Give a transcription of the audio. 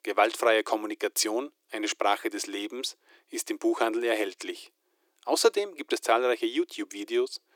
Gewaltfreie Kommunikation: Eine Sprache des Lebens, ist im Buchhandel erhältlich. Außerdem gibt es zahlreiche YouTube-Videos